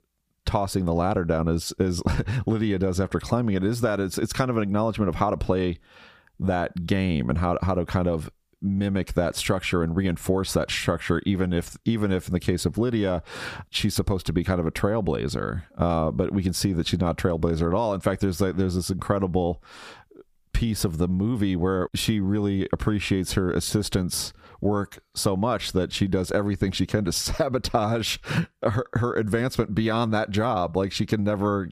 tossing the ladder down as as Lydia does after climbing it is that it's it's kind of an acknowledgment of how to play that game and how to, how to kind of mimic that structure and reinforce that structure even if even if in the case of lydia she's supposed to be kind of a trailblazer uh but we can see that she's not a trailblazer at all in fact there's like there's this incredible piece of the movie where she really appreciates her assistants work so much that she does everything she can to sabotage her, her advancement beyond that job like she can never